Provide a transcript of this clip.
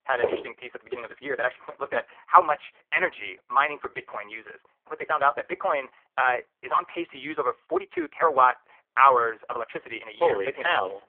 had an interesting piece at the beginning of this year that actually went looked at how much energy mining for Bitcoin uses. And what they found out that Bitcoin uh, is on pace to use over forty-two terawatt. Hours of electricity in a year. Holy placing cow. It